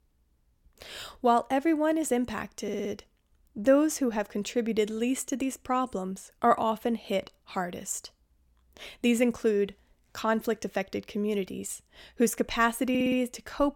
While everyone is impacted, those who have contributed least to these problems are often hit hardest. These include conflict-affected communities whose capacities to